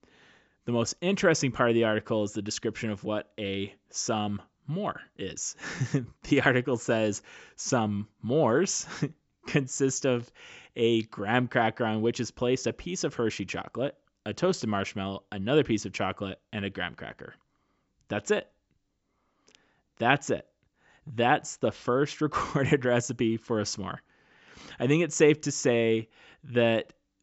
The most interesting part of the article is the description of what a some more is. the article says some mores consist of a graham cracker on which is placed a piece of Hershey chocolate, a toasted marshmallow, another piece of chocolate, and a graham cracker. That's it. That's it. That's the first recorded recipe for a s'more. I think it's safe to say that.